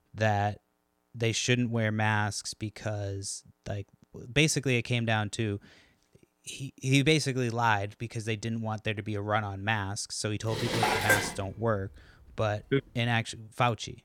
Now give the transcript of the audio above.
that they shouldn't wear masks because like basically it came down to he he basically lied because they didn't want there to be a run on masks so he told people that the masks don't work but in actual Fauci